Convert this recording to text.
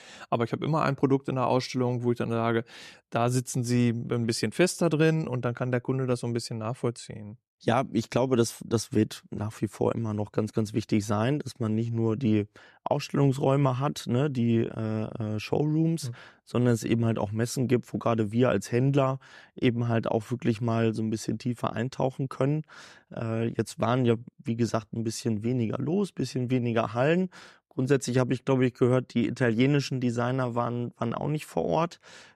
aber ich habe immer ein Produkt in der Ausstellung, wo ich dann sage, da sitzen Sie ein bisschen fester drin und dann kann der Kunde das so ein bisschen nachvollziehen. Ja, ich glaube, das, das wird nach wie vor immer noch ganz, ganz wichtig sein, dass man nicht nur die Ausstellungsräume hat, ne, die äh, Showrooms, ja. sondern es eben halt auch Messen gibt, wo gerade wir als Händler eben halt auch wirklich mal so ein bisschen tiefer eintauchen können. Äh, jetzt waren ja, wie gesagt, ein bisschen weniger los, bisschen weniger Hallen. Grundsätzlich habe ich, glaube ich, gehört, die italienischen Designer waren, waren auch nicht vor Ort,